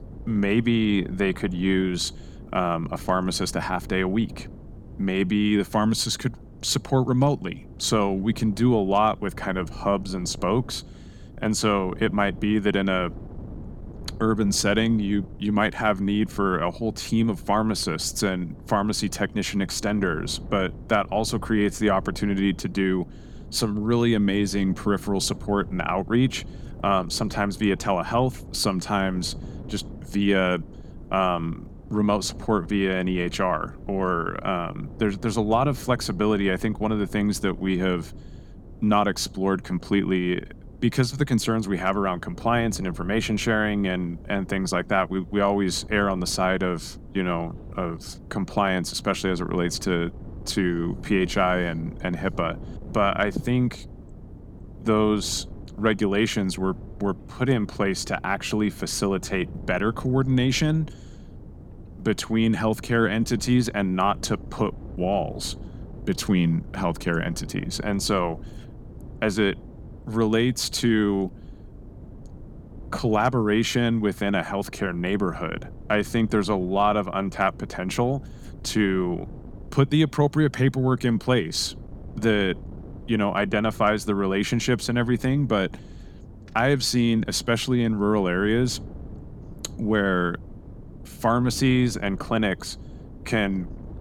Maybe they could use um, a pharmacist a half day a week. Maybe the pharmacist could support remotely. So we can do a lot with kind of hubs and spokes. And so it might be that in a urban setting, you you might have need for a whole team of pharmacists and pharmacy technician extenders, but that also creates the opportunity to do some really amazing peripheral support and outreach, um, sometimes via telehealth, sometimes, just via um, remote support via an EHR, or um, there's there's a lot of flexibility. I think one of the things that we have not explored completely because of the concerns we have around compliance and information sharing and and things like that. We, we always err on the side of you know of compliance, especially as it relates to to PHI and and HIPAA. But I think those regulations were were put in place to actually facilitate better coordination between healthcare entities and not to put walls between healthcare entities. And so as it relates to collaboration within a healthcare neighborhood, I think there's a lot of untapped potential to put the appropriate paperwork in place that, you know, identifies the relationships and everything, but I have seen, especially in rural areas, where pharmacies and clinics can